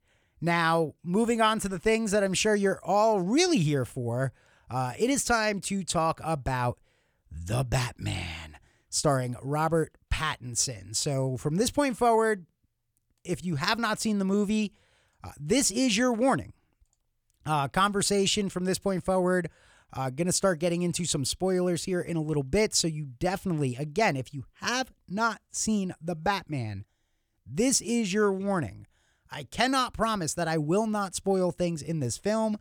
now moving on to the things that i'm sure you're all really here for uh, it is time to talk about the batman Starring Robert Pattinson. So, from this point forward, if you have not seen the movie, uh, this is your warning. Uh, Conversation from this point forward, uh, gonna start getting into some spoilers here in a little bit. So, you definitely, again, if you have not seen The Batman, this is your warning. I cannot promise that I will not spoil things in this film.